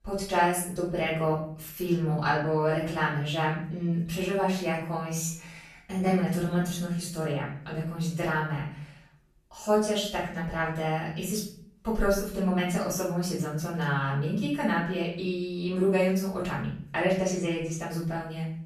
podczas dobrego filmu albo reklamy, że przeżywasz jakąś, dajmy na to, romantyczną historię, albo jakąś dramę, chociaż tak naprawdę jesteś po prostu w tym momencie osobą siedzącą na miękkiej kanapie i mrugającą oczami, a reszta dzieje gdzieś tam zupełnie